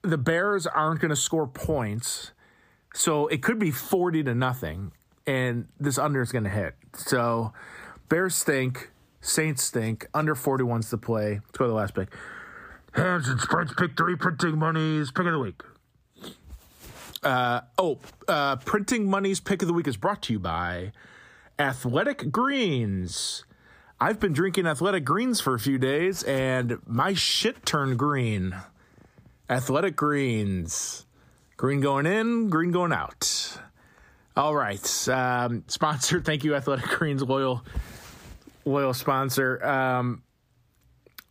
the Bears aren't going to score points. So it could be 40 to nothing. And this under is going to hit. So Bears stink. Saints stink. under 41's to play. Let's go to the last pick. Hams and sprints pick three printing monies. Pick of the week. Uh, oh uh, printing money's pick of the week is brought to you by athletic greens. I've been drinking athletic greens for a few days and my shit turned green athletic greens green going in green going out all right um sponsor thank you athletic greens loyal loyal sponsor um,